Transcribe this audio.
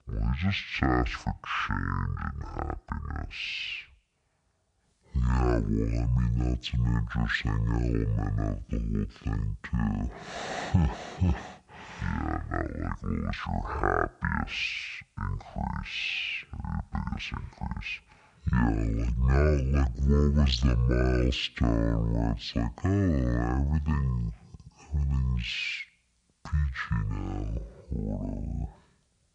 well, he just asked for change in happiness. Yeah, well, I mean that's an interesting element of the whole thing too. yeah, not like what was your happiest increase or your biggest increase? Yeah, like not like what was the milestone where it's like, oh, everything, everything's peachy now or whatever.